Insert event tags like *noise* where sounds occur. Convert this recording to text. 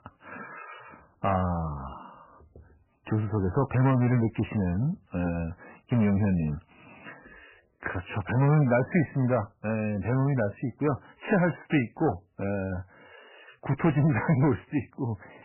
*laughs* 아, 조수석에서 배멀미를 느끼시는 에, 김용현님. 그렇죠. 배몸이 날수 있습니다. 예, 배몸이 날수 있고요. 체할 수도 있고, 예, 구토 증상이 올 수도 있고,